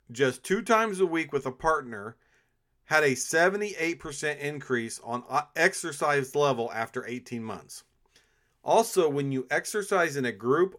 just two times a week with a partner had a 78% increase on exercise level after 18 months. Also, when you exercise in a group